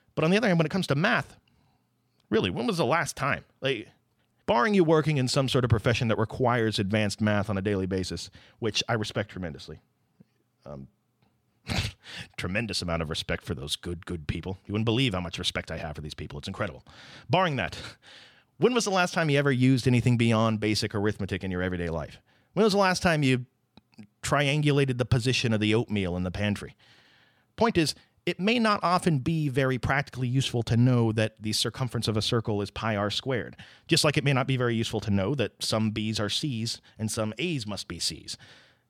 But on the other hand, when it comes to math, really, when was the last time? Like, barring you working in some sort of profession that requires advanced math on a daily basis, which I respect tremendously. Um, tremendous amount of respect for those good, good people. You wouldn't believe how much respect I have for these people. It's incredible. Barring that, when was the last time you ever used anything beyond basic arithmetic in your everyday life? When was the last time you? Triangulated the position of the oatmeal in the pantry. Point is, it may not often be very practically useful to know that the circumference of a circle is pi r squared, just like it may not be very useful to know that some b's are c's and some a's must be c's.